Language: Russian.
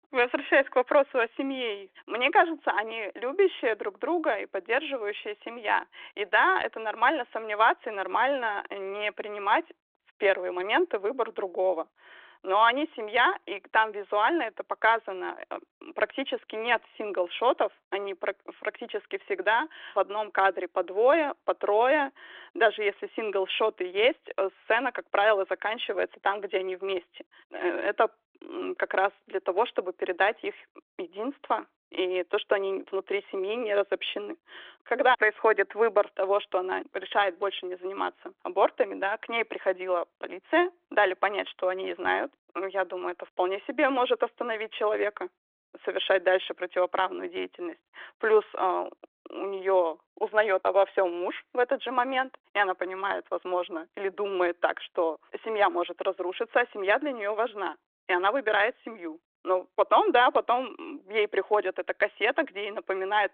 Возвращаясь к вопросу о семье. Мне кажется, они любящие друг друга и поддерживающая семья. И да, это нормально сомневаться и нормально не принимать в первые моменты выбор другого. Но они семья, и там визуально это показано. Практически нет сингл-шотов, они практически всегда в одном кадре по двое, по трое. Даже если сингл-шоты есть, сцена, как правило, заканчивается там, где они вместе. Это как раз для того, чтобы передать их единство. И то, что они внутри семьи не разобщены. Когда происходит выбор того, что она решает больше не заниматься абортами, да, к ней приходила полиция, дали понять, что они не знают. Я думаю, это вполне себе может остановить человека, совершать дальше противоправную деятельность. Плюс э, у нее узнает обо всем муж в этот же момент, и она понимает, возможно, или думает так, что семья может разрушиться, а семья для нее важна. И она выбирает семью. Но потом, да, потом ей приходит эта кассета, где ей напоминают